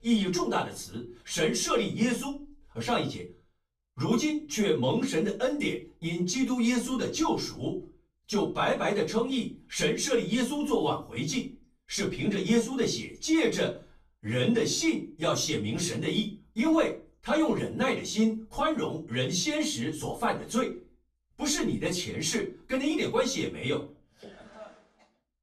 意义重大的词。神设立耶稣，上一节，如今却蒙神的恩典，因基督耶稣的救赎，就白白的称义。神设立耶稣做挽回祭，是凭着耶稣的血，借着人的信要写明神的意，因为他用忍耐的心宽容人先时所犯的罪，不是你的前世，跟他一点关系也没有